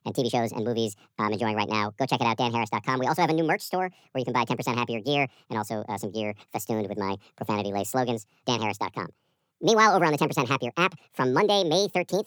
and TV shows and movies i'm enjoying right now go check it out danharris.com we also have a new merch store where you can buy 10% happier gear and also uh, some gear festooned with my profanity-laced slogans danharris.com meanwhile over on the 10% happier app from monday may 13th